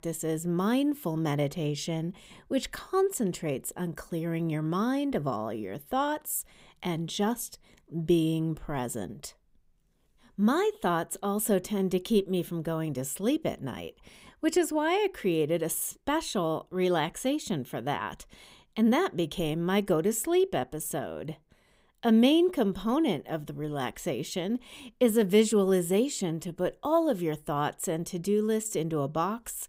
mindful meditation, which concentrates on clearing your mind of all your thoughts and just being present. My thoughts also tend to keep me from going to sleep at night, which is why I created a special relaxation for that, and that became my go to sleep episode. A main component of the relaxation is a visualization to put all of your thoughts and to-do list into a box